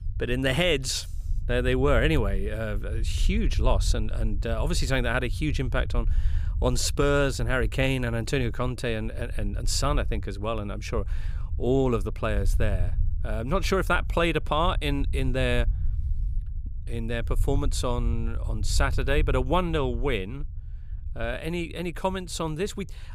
but in the heads, there they were anyway. Uh, a huge loss and, and uh, obviously something that had a huge impact on, on Spurs and Harry Kane and Antonio Conte and, and, and Son, I think, as well. And I'm sure all of the players there. Uh, I'm not sure if that played a part in, in their in their performance on, on Saturday, but a 1-0 win. Uh, any any comments on this